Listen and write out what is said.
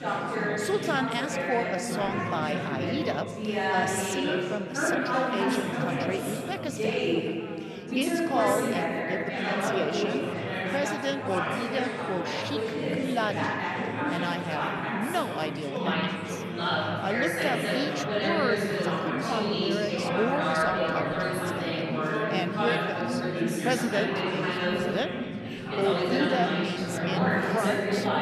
Sultan asked for a song by Aida, a singer from the Central Asian country, Uzbekistan. It's called, and forgive the pronunciation, President Oldida Koshik Kuladi. And I have no idea what that means. I looked up each word because I couldn't find the lyrics or the song title translated. And here it goes President means president. Oldida means in front.